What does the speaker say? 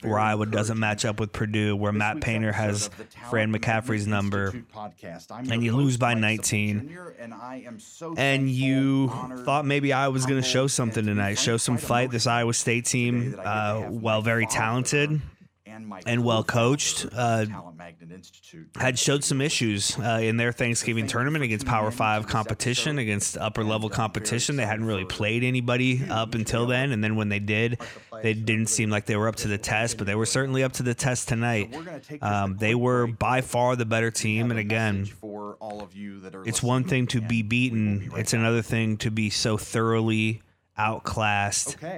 where Iowa doesn't match up with Purdue, where Matt Painter has Fran McCaffrey's number, and you lose by 19. And you thought maybe I was going to show something tonight, show some fight. This Iowa State team, uh, while very talented. And well coached, uh, had showed some issues uh, in their Thanksgiving tournament against Power Five competition, against upper level competition. They hadn't really played anybody up until then. And then when they did, they didn't seem like they were up to the test, but they were certainly up to the test tonight. Um, they were by far the better team. And again, it's one thing to be beaten, it's another thing to be so thoroughly outclassed